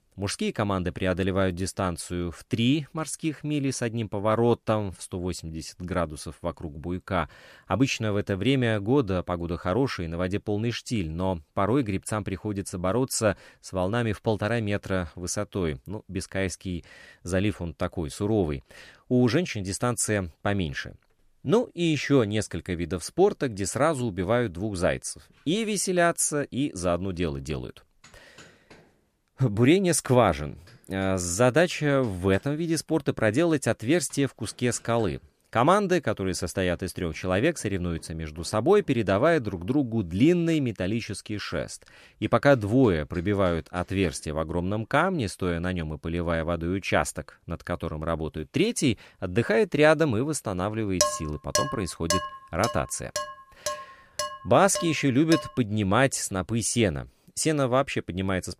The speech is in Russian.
Мужские команды преодолевают дистанцию в три морских мили с одним поворотом в 180 градусов вокруг буйка. Обычно в это время года погода хорошая и на воде полный штиль, но порой грибцам приходится бороться с волнами в полтора метра высотой. Ну, Бискайский залив он такой суровый. У женщин дистанция поменьше. Ну и еще несколько видов спорта, где сразу убивают двух зайцев. И веселятся, и за одно дело делают. Бурение скважин. Задача в этом виде спорта проделать отверстие в куске скалы. Команды, которые состоят из трех человек, соревнуются между собой, передавая друг другу длинный металлический шест. И пока двое пробивают отверстие в огромном камне, стоя на нем и поливая водой участок, над которым работают третий, отдыхает рядом и восстанавливает силы. Потом происходит ротация. Баски еще любят поднимать снопы сена. Сено вообще поднимается с